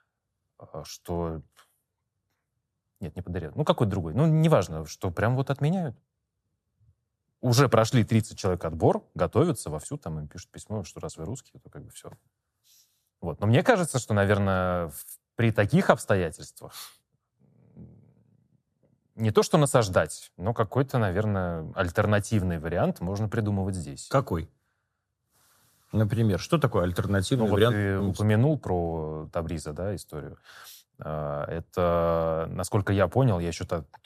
что... Нет, не Подорев. Ну, какой-то другой. Ну, неважно, что прям вот отменяют. Уже прошли 30 человек отбор, готовятся вовсю, там им пишут письмо, что раз вы русские, то как бы все. Вот. Но мне кажется, что, наверное, при таких обстоятельствах не то, что насаждать, но какой-то, наверное, альтернативный вариант можно придумывать здесь. Какой? Например, что такое альтернативный вариант? Ну, вот вариант? Ты упомянул про Табриза, да, историю. Это, насколько я понял, я еще,